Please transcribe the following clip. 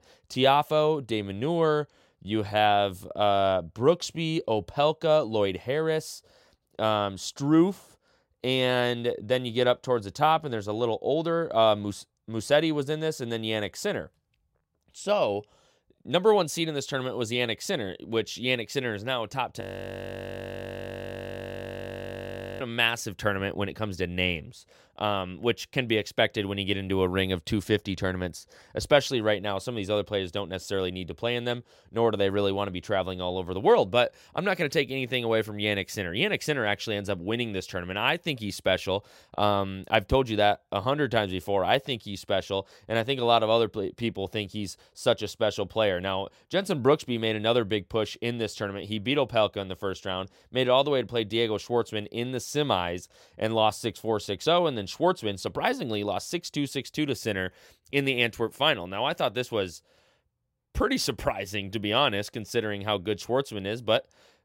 tiafo de manure you have uh, brooksby opelka lloyd harris um, stroof and then you get up towards the top, and there's a little older. Uh, Mus- Musetti was in this, and then Yannick Sinner. So, number one seed in this tournament was Yannick Sinner, which Yannick Sinner is now a top ten wasn't a massive tournament when it comes to names. Um, which can be expected when you get into a ring of 250 tournaments, especially right now. Some of these other players don't necessarily need to play in them, nor do they really want to be traveling all over the world. But I'm not going to take anything away from Yannick Sinner. Yannick Sinner actually ends up winning this tournament. I think he's special. Um, I've told you that a hundred times before. I think he's special, and I think a lot of other play- people think he's such a special player. Now, Jensen Brooksby made another big push in this tournament. He beat Opelka in the first round, made it all the way to play Diego Schwartzman in the semis, and lost 6-4, 0 and then. Schwartzman surprisingly lost 6-2, 6-2 to Sinner in the Antwerp final. Now I thought this was pretty surprising to be honest, considering how good Schwartzman is, but